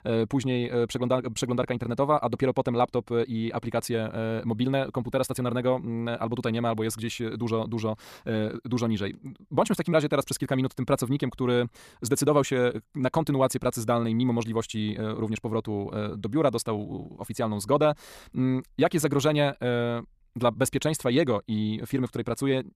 Później przegląda, przeglądarka internetowa, a dopiero potem laptop i aplikacje mobilne. Komputera stacjonarnego albo tutaj nie ma, albo jest gdzieś dużo, dużo, dużo niżej. Bądźmy w takim razie teraz przez kilka minut tym pracownikiem, który zdecydował się. Na kontynuację pracy zdalnej, mimo możliwości również powrotu do biura, dostał oficjalną zgodę. Jakie zagrożenie dla bezpieczeństwa jego i firmy, w której pracuje,